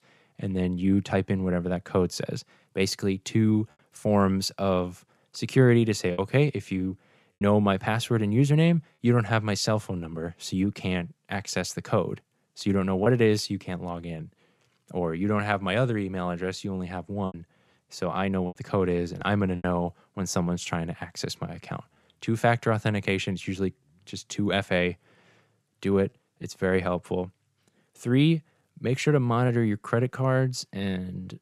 And then you type in whatever that code says. Basically, two forms of security to say, okay, if you know my password and username, you don't have my cell phone number. So you can't access the code. So you don't know what it is. So you can't log in. Or you don't have my other email address. You only have one. So I know what the code is. And I'm going to know when someone's trying to access my account. Two factor authentication, it's usually just two FA. Do it. It's very helpful. Three, make sure to monitor your credit cards and